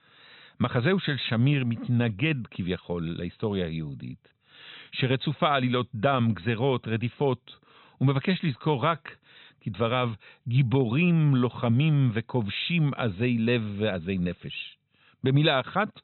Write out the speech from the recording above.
מחזהו של שמיר מתנגד כביכול להיסטוריה היהודית, שרצופה עלילות דם, גזרות, רדיפות, ומבקש לזכור רק כדבריו, גיבורים, לוחמים וכובשים עזי לב ועזי נפש. במילה אחת,